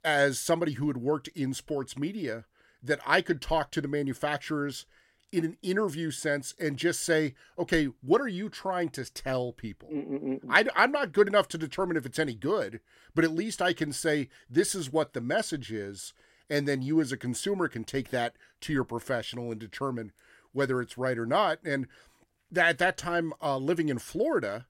as somebody who had worked in sports media, that I could talk to the manufacturers in an interview sense and just say, okay, what are you trying to tell people? Mm-hmm. I, I'm not good enough to determine if it's any good, but at least I can say, this is what the message is. And then you, as a consumer, can take that to your professional and determine whether it's right or not. And th- at that time, uh, living in Florida,